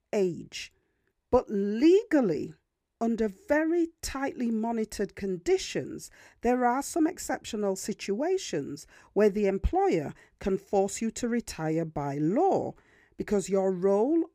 age but legally under very tightly monitored conditions there are some exceptional situations where the employer can force you to retire by law because your role